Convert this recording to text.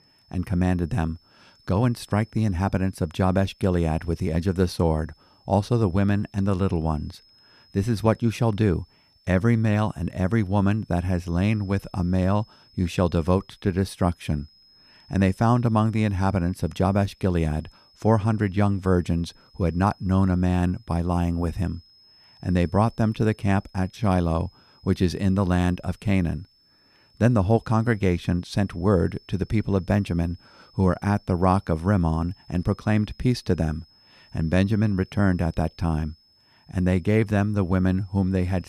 and commanded them, Go and strike the inhabitants of Jabesh Gilead with the edge of the sword, also the women and the little ones. This is what you shall do, every male and every woman that has lain with a male you shall devote to destruction. And they found among the inhabitants of Jabesh Gilead four hundred young virgins who had not known a man by lying with him. And they brought them to the camp at Shiloh, which is in the land of Canaan. Then the whole congregation sent word to the people of Benjamin, who were at the rock of Rimmon, and proclaimed peace to them. And Benjamin returned at that time. And they gave them the women whom they had